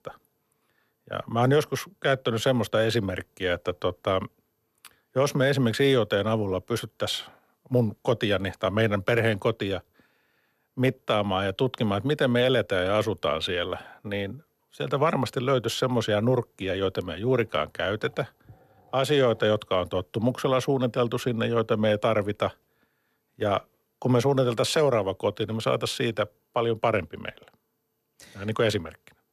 Ja mä oon joskus käyttänyt semmoista esimerkkiä, että tota... Jos me esimerkiksi IOTn avulla pystyttäisiin mun kotiani tai meidän perheen kotia mittaamaan ja tutkimaan, että miten me eletään ja asutaan siellä, niin sieltä varmasti löytyisi semmoisia nurkkia, joita me ei juurikaan käytetä. Asioita, jotka on tottumuksella suunniteltu sinne, joita me ei tarvita. Ja kun me suunniteltaisiin seuraava koti, niin me saataisiin siitä paljon parempi meillä. Aina niin kuin esimerkkinä.